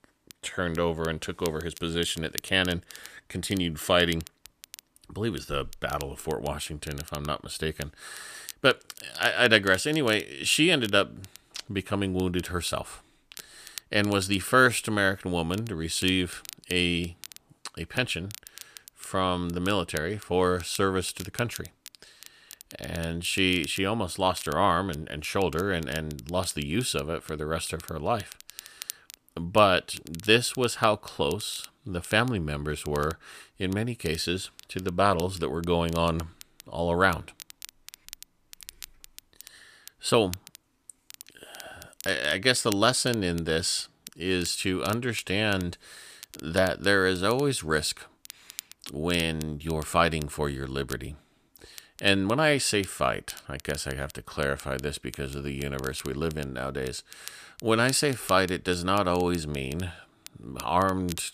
turned over and took over his position at the cannon, continued fighting. I believe it was the Battle of Fort Washington, if I'm not mistaken. But I, I digress. Anyway, she ended up becoming wounded herself. And was the first American woman to receive a, a pension from the military for service to the country. And she she almost lost her arm and, and shoulder and, and lost the use of it for the rest of her life. But this was how close the family members were, in many cases, to the battles that were going on all around. So I guess the lesson in this is to understand that there is always risk when you're fighting for your liberty. And when I say fight, I guess I have to clarify this because of the universe we live in nowadays. When I say fight, it does not always mean armed